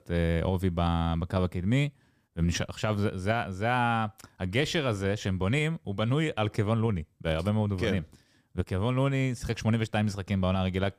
עובי בקו הקדמי. עכשיו זה הגשר הזה שהם בונים, הוא בנוי על כיוון לוני, בהרבה מאוד דוברים. וכיוון לוני שיחק 82 משחקים בעונה הרגילה,